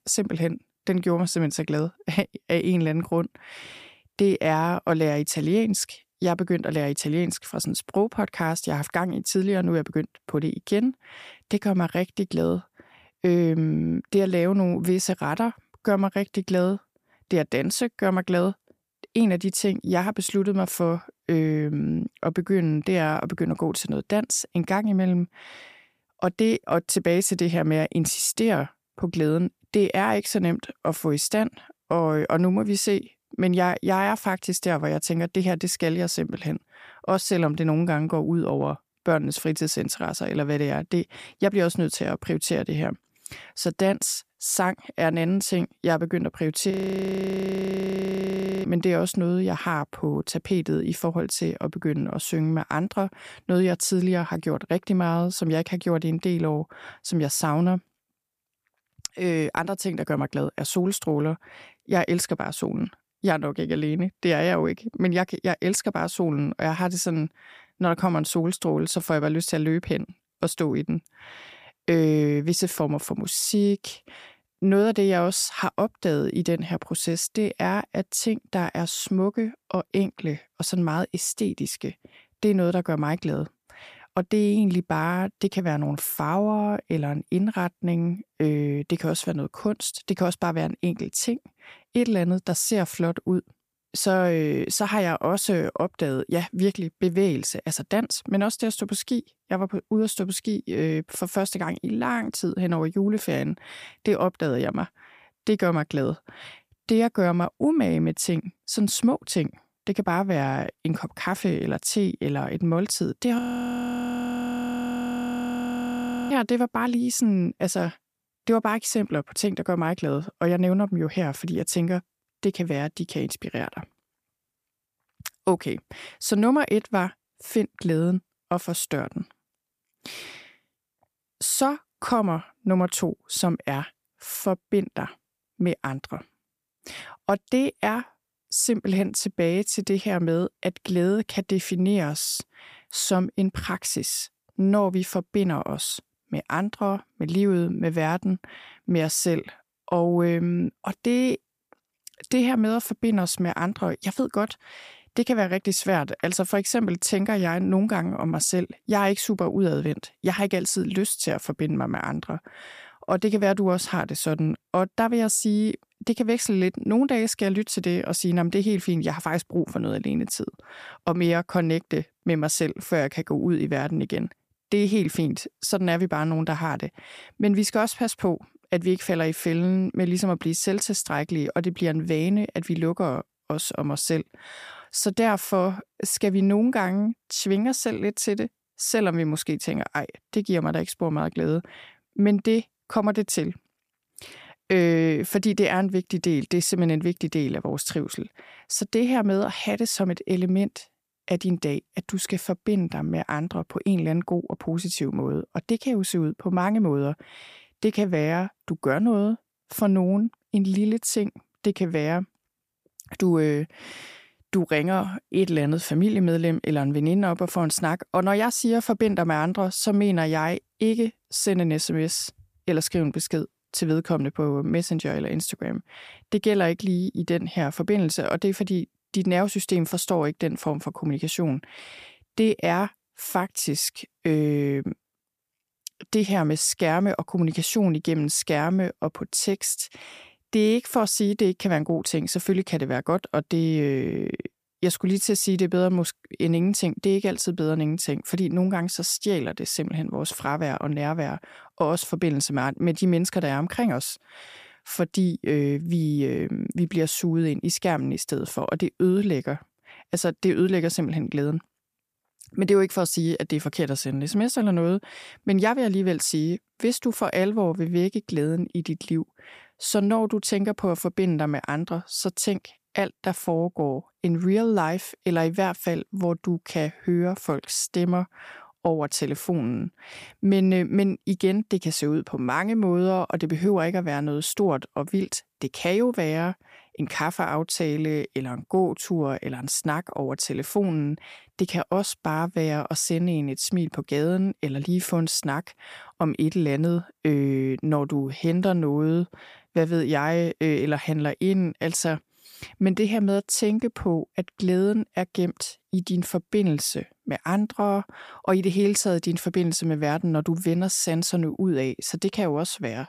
simpelthen, den gjorde mig simpelthen så glad af, af en eller anden grund. Det er at lære italiensk. Jeg er begyndt at lære italiensk fra sådan en sprogpodcast, jeg har haft gang i tidligere, nu er jeg begyndt på det igen. Det gør mig rigtig glad. Det at lave nogle visse retter gør mig rigtig glad. Det at danse gør mig glad. En af de ting, jeg har besluttet mig for øh, at begynde, det er at begynde at gå til noget dans en gang imellem. Og det og tilbage til det her med at insistere på glæden, det er ikke så nemt at få i stand. Og, og nu må vi se. Men jeg, jeg er faktisk der, hvor jeg tænker, at det her, det skal jeg simpelthen, også selvom det nogle gange går ud over børnenes fritidsinteresser eller hvad det er. Det, jeg bliver også nødt til at prioritere det her. Så dans sang er en anden ting, jeg er begyndt at prioritere. men det er også noget, jeg har på tapetet i forhold til at begynde at synge med andre. Noget, jeg tidligere har gjort rigtig meget, som jeg ikke har gjort i en del år, som jeg savner. Øh, andre ting, der gør mig glad, er solstråler. Jeg elsker bare solen. Jeg er nok ikke alene. Det er jeg jo ikke. Men jeg, jeg, elsker bare solen, og jeg har det sådan, når der kommer en solstråle, så får jeg bare lyst til at løbe hen og stå i den. Øh, visse former for musik. Noget af det, jeg også har opdaget i den her proces, det er, at ting, der er smukke og enkle, og sådan meget æstetiske, det er noget, der gør mig glad. Og det er egentlig bare, det kan være nogle farver, eller en indretning, øh, det kan også være noget kunst, det kan også bare være en enkelt ting. Et eller andet, der ser flot ud så, øh, så har jeg også opdaget, ja, virkelig bevægelse, altså dans, men også det at stå på ski. Jeg var på, ude og stå på ski øh, for første gang i lang tid hen over juleferien. Det opdagede jeg mig. Det gør mig glad. Det at gøre mig umage med ting, sådan små ting, det kan bare være en kop kaffe eller te eller et måltid, det er også her, det var bare lige sådan, altså... Det var bare eksempler på ting, der gør mig glad, og jeg nævner dem jo her, fordi jeg tænker, det kan være, at de kan inspirere dig. Okay. Så nummer et var, find glæden og forstør den. Så kommer nummer to, som er, forbind dig med andre. Og det er simpelthen tilbage til det her med, at glæde kan defineres som en praksis, når vi forbinder os med andre, med livet, med verden, med os selv. Og, øhm, og det det her med at forbinde os med andre, jeg ved godt, det kan være rigtig svært. Altså for eksempel tænker jeg nogle gange om mig selv. Jeg er ikke super udadvendt. Jeg har ikke altid lyst til at forbinde mig med andre. Og det kan være, at du også har det sådan. Og der vil jeg sige, det kan veksle lidt. Nogle dage skal jeg lytte til det og sige, at det er helt fint, jeg har faktisk brug for noget alene tid. Og mere connecte med mig selv, før jeg kan gå ud i verden igen. Det er helt fint. Sådan er vi bare nogen, der har det. Men vi skal også passe på, at vi ikke falder i fælden med ligesom at blive selvtilstrækkelige, og det bliver en vane, at vi lukker os om os selv. Så derfor skal vi nogle gange tvinge os selv lidt til det, selvom vi måske tænker, ej, det giver mig da ikke spor meget glæde. Men det kommer det til. Øh, fordi det er en vigtig del. Det er simpelthen en vigtig del af vores trivsel. Så det her med at have det som et element af din dag, at du skal forbinde dig med andre på en eller anden god og positiv måde, og det kan jo se ud på mange måder. Det kan være, du gør noget for nogen. En lille ting. Det kan være, du, øh, du ringer et eller andet familiemedlem eller en veninde op og får en snak. Og når jeg siger forbinder med andre, så mener jeg ikke sende en sms eller skrive en besked til vedkommende på Messenger eller Instagram. Det gælder ikke lige i den her forbindelse. Og det er fordi, dit nervesystem forstår ikke den form for kommunikation. Det er faktisk. Øh, det her med skærme og kommunikation igennem skærme og på tekst, det er ikke for at sige, at det ikke kan være en god ting. Selvfølgelig kan det være godt, og det øh, jeg skulle lige til at sige, at det er bedre end ingenting. Det er ikke altid bedre end ingenting, fordi nogle gange så stjæler det simpelthen vores fravær og nærvær, og også forbindelse med, med de mennesker, der er omkring os, fordi øh, vi, øh, vi bliver suget ind i skærmen i stedet for, og det ødelægger, altså det ødelægger simpelthen glæden. Men det er jo ikke for at sige, at det er forkert at sende en sms'er eller noget. Men jeg vil alligevel sige, hvis du for alvor vil vække glæden i dit liv, så når du tænker på at forbinde dig med andre, så tænk alt, der foregår. En real life, eller i hvert fald, hvor du kan høre folks stemmer over telefonen. Men, men igen, det kan se ud på mange måder, og det behøver ikke at være noget stort og vildt. Det kan jo være en kaffeaftale, eller en god eller en snak over telefonen. Det kan også bare være at sende en et smil på gaden, eller lige få en snak om et eller andet, øh, når du henter noget, hvad ved jeg, øh, eller handler ind. Altså, men det her med at tænke på, at glæden er gemt i din forbindelse med andre, og i det hele taget din forbindelse med verden, når du vender sanserne ud af. Så det kan jo også være